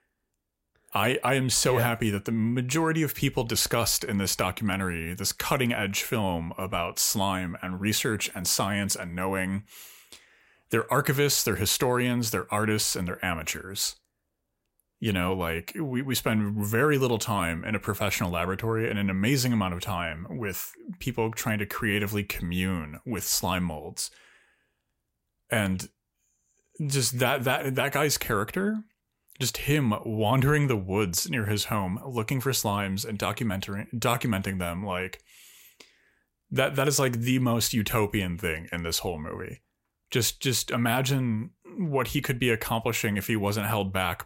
I, I am so yeah. happy that the majority of people discussed in this documentary, this cutting-edge film about slime and research and science and knowing. They're archivists, they're historians, they're artists, and they're amateurs. You know, like we, we spend very little time in a professional laboratory and an amazing amount of time with people trying to creatively commune with slime molds. And just that that that guy's character just him wandering the woods near his home looking for slimes and documenting documenting them like that that is like the most utopian thing in this whole movie just just imagine what he could be accomplishing if he wasn't held back